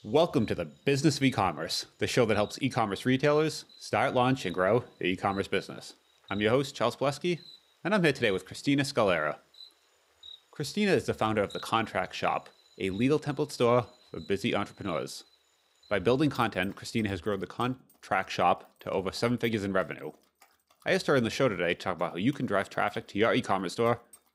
Welcome to the Business of E-Commerce, the show that helps e-commerce retailers start, launch, and grow their e-commerce business. I'm your host, Charles Pelesky, and I'm here today with Christina Scalera. Christina is the founder of The Contract Shop, a legal template store for busy entrepreneurs. By building content, Christina has grown the contract shop to over seven figures in revenue. I started in the show today to talk about how you can drive traffic to your e-commerce store